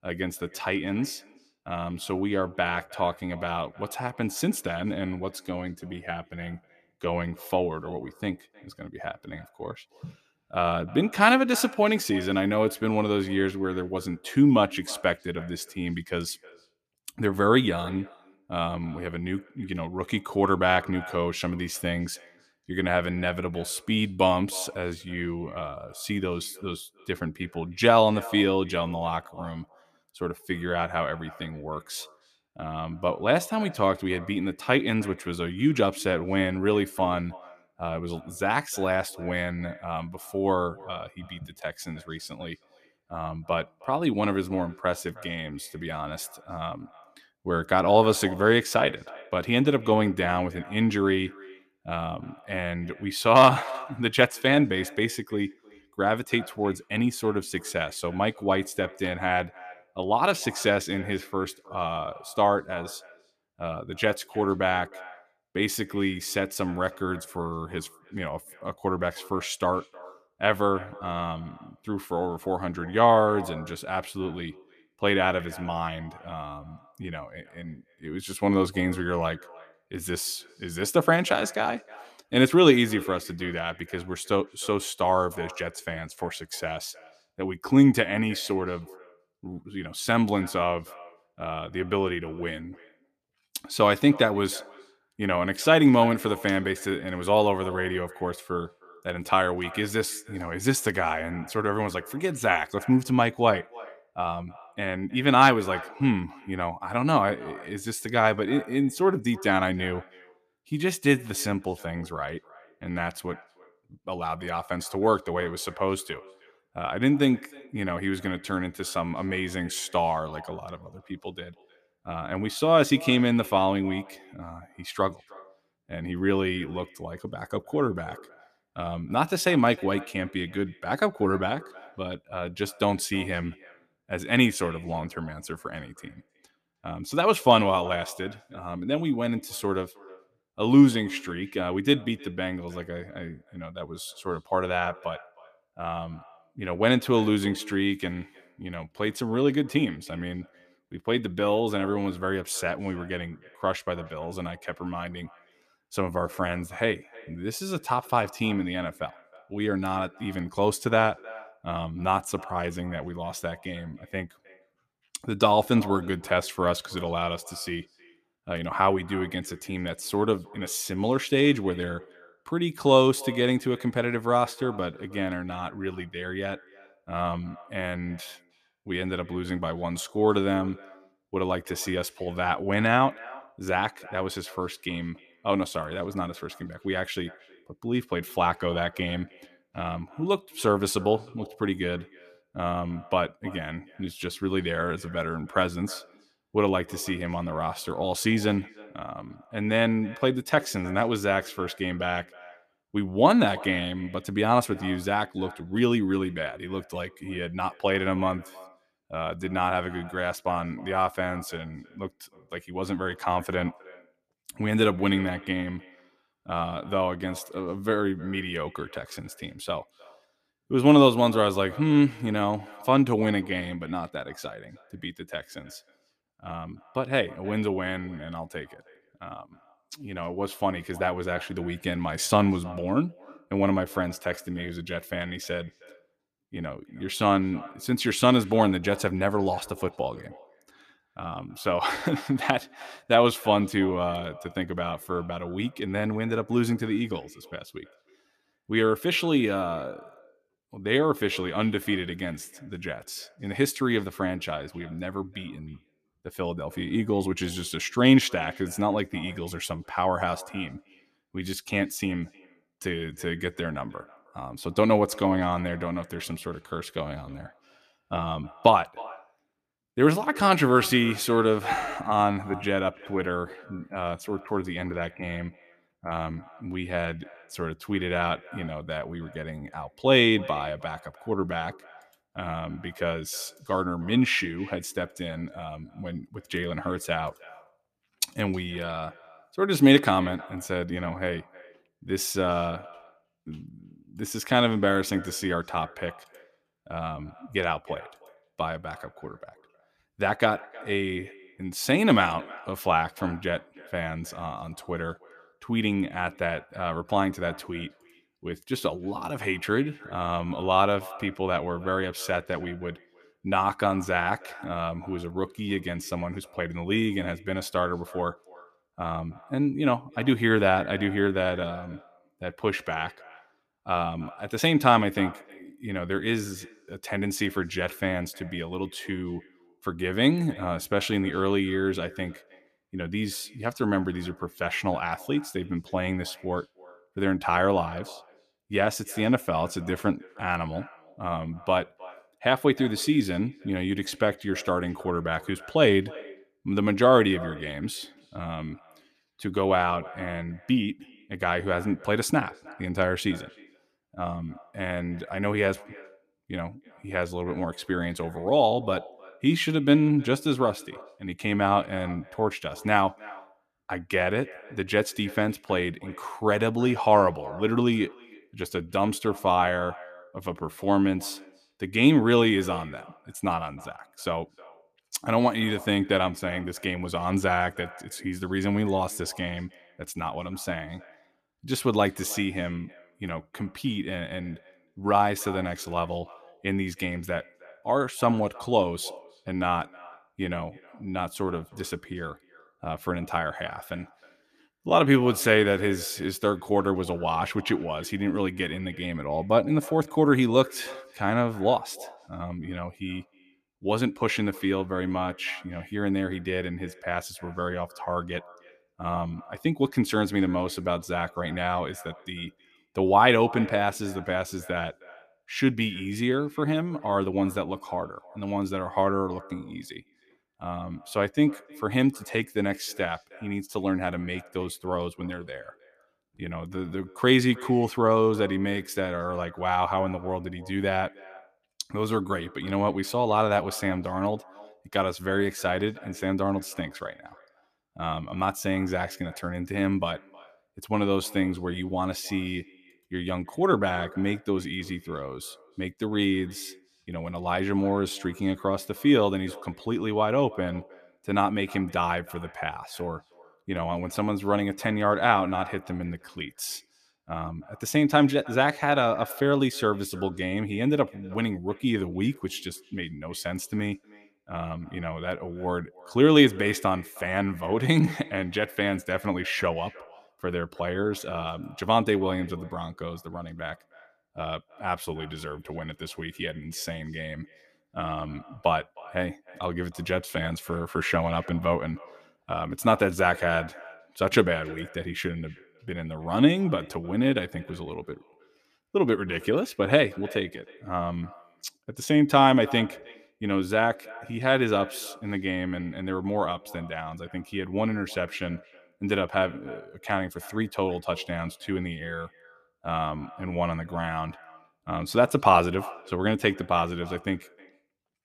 Against the Titans, um, so we are back talking about what's happened since then and what's going to be happening going forward, or what we think is going to be happening. Of course, uh, been kind of a disappointing season. I know it's been one of those years where there wasn't too much expected of this team because they're very young. Um, we have a new, you know, rookie quarterback, new coach. Some of these things you're going to have inevitable speed bumps as you uh, see those those different people gel on the field, gel in the locker room. Sort of figure out how everything works. Um, but last time we talked, we had beaten the Titans, which was a huge upset win, really fun. Uh, it was Zach's last win um, before uh, he beat the Texans recently, um, but probably one of his more impressive games, to be honest, um, where it got all of us very excited. But he ended up going down with an injury. Um, and we saw the Jets fan base basically gravitate towards any sort of success. So Mike White stepped in, had a lot of success in his first uh, start as uh, the jets quarterback basically set some records for his you know a quarterback's first start ever um threw for over 400 yards and just absolutely played out of his mind um you know and it was just one of those games where you're like is this is this the franchise guy and it's really easy for us to do that because we're so so starved as jets fans for success that we cling to any sort of you know semblance of uh the ability to win so i think that was you know an exciting moment for the fan base to, and it was all over the radio of course for that entire week is this you know is this the guy and sort of everyone's like forget Zach let's move to mike white um and even i was like hmm you know I don't know is this the guy but in, in sort of deep down I knew he just did the simple things right and that's what allowed the offense to work the way it was supposed to uh, i didn't think you know, he was going to turn into some amazing star like a lot of other people did. Uh, and we saw as he came in the following week, uh, he struggled and he really looked like a backup quarterback. Um, not to say Mike White can't be a good backup quarterback, but uh, just don't see him as any sort of long term answer for any team. Um, so that was fun while it lasted. Um, and then we went into sort of a losing streak. Uh, we did beat the Bengals, like I, I, you know, that was sort of part of that. But, um, you know went into a losing streak and you know played some really good teams. I mean, we played the Bills and everyone was very upset when we were getting crushed by the Bills and I kept reminding some of our friends, "Hey, this is a top 5 team in the NFL. We are not even close to that." Um not surprising that we lost that game. I think the Dolphins were a good test for us cuz it allowed us to see uh, you know how we do against a team that's sort of in a similar stage where they're Pretty close to getting to a competitive roster, but again, are not really there yet. Um, and we ended up losing by one score to them. Would have liked to see us pull that win out. Zach, that was his first game. Oh, no, sorry. That was not his first game back. We actually, I believe, played Flacco that game, um, who looked serviceable, looked pretty good. Um, but again, he's just really there as a veteran presence. Would have liked to see him on the roster all season. Um, and then played the Texans. And that was Zach's first game back. We won that game. But to be honest with you, Zach looked really, really bad. He looked like he had not played in a month, uh, did not have a good grasp on the offense, and looked like he wasn't very confident. We ended up winning that game, uh, though, against a, a very mediocre Texans team. So it was one of those ones where I was like, hmm, you know, fun to win a game, but not that exciting to beat the Texans. Um, but hey a win's a win and i'll take it um, you know it was funny cuz that was actually the weekend my son was born and one of my friends texted me who's a jet fan and he said you know your son since your son is born the jets have never lost a football game um, so that that was fun to uh, to think about for about a week and then we ended up losing to the eagles this past week we are officially uh, well, they are officially undefeated against the jets in the history of the franchise we have never beaten the Philadelphia Eagles, which is just a strange stack. It's not like the Eagles are some powerhouse team. We just can't seem to to get their number. Um, so don't know what's going on there. Don't know if there's some sort of curse going on there. Um, but there was a lot of controversy, sort of, on the jet up Twitter. Uh, sort of towards the end of that game, um, we had sort of tweeted out, you know, that we were getting outplayed by a backup quarterback. Um, because Gardner Minshew had stepped in um, when with Jalen Hurts out, and we uh, sort of just made a comment and said, you know, hey, this uh, this is kind of embarrassing to see our top pick um, get outplayed by a backup quarterback. That got a insane amount of flack from Jet fans uh, on Twitter, tweeting at that, uh, replying to that tweet. With just a lot of hatred, um, a lot of people that were very upset that we would knock on Zach, um, who is a rookie, against someone who's played in the league and has been a starter before. Um, and you know, I do hear that. I do hear that um, that pushback. Um, at the same time, I think you know there is a tendency for Jet fans to be a little too forgiving, uh, especially in the early years. I think you know these. You have to remember these are professional athletes. They've been playing this sport for their entire lives yes, it's the nfl. it's a different animal. Um, but halfway through the season, you know, you'd expect your starting quarterback who's played the majority of your games um, to go out and beat a guy who hasn't played a snap the entire season. Um, and i know he has, you know, he has a little bit more experience overall, but he should have been just as rusty. and he came out and torched us. now, i get it. the jets defense played incredibly horrible, literally. Just a dumpster fire of a performance. The game really is on them. It's not on Zach. So I don't want you to think that I'm saying this game was on Zach, that it's, he's the reason we lost this game. That's not what I'm saying. Just would like to see him, you know, compete and, and rise to the next level in these games that are somewhat close and not, you know, not sort of disappear uh, for an entire half. And, a lot of people would say that his, his third quarter was a wash, which it was. He didn't really get in the game at all. But in the fourth quarter, he looked kind of lost. Um, you know, he wasn't pushing the field very much. You know, here and there he did, and his passes were very off target. Um, I think what concerns me the most about Zach right now is that the the wide open passes, the passes that should be easier for him, are the ones that look harder, and the ones that are harder are looking easy. Um, so I think for him to take the next step, he needs to learn how to make those throws when they're there. You know, the the crazy cool throws that he makes that are like, wow, how in the world did he do that? Those are great, but you know what? We saw a lot of that with Sam Darnold. It got us very excited, and Sam Darnold stinks right now. Um, I'm not saying Zach's going to turn into him, but it's one of those things where you want to see your young quarterback make those easy throws, make the reads. You know, when Elijah Moore is streaking across the field and he's completely wide open to not make him dive for the pass, or, you know, when someone's running a 10 yard out, not hit them in the cleats. Um, at the same time, Zach had a, a fairly serviceable game. He ended up winning rookie of the week, which just made no sense to me. Um, you know, that award clearly is based on fan voting, and Jet fans definitely show up for their players. Um, Javante Williams of the Broncos, the running back. Uh, absolutely deserved to win it this week he had an insane game um, but hey i'll give it to jets fans for for showing up and voting um, it's not that zach had such a bad week that he shouldn't have been in the running but to win it i think was a little bit a little bit ridiculous but hey we'll take it um, at the same time i think you know zach he had his ups in the game and, and there were more ups than downs i think he had one interception ended up having accounting for three total touchdowns two in the air um, and one on the ground um, so that's a positive so we're going to take the positives i think